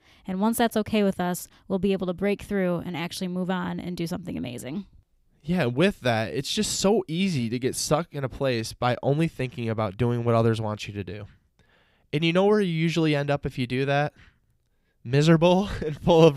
And once that's okay with us, we'll be able to break through and actually move on and do something amazing. Yeah, with that, it's just so easy to get stuck in a place by only thinking about doing what others want you to do. And you know where you usually end up if you do that? Miserable and full of